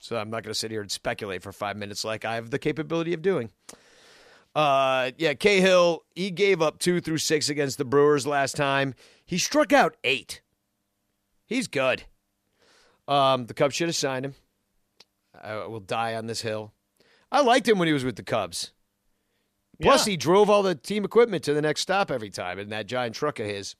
So I'm not going to sit here and speculate for five minutes like I have the capability of doing. Uh Yeah, Cahill, he gave up two through six against the Brewers last time. He struck out eight. He's good. Um, the Cubs should have signed him. I will die on this hill. I liked him when he was with the Cubs. Plus, he drove all the team equipment to the next stop every time in that giant truck of his.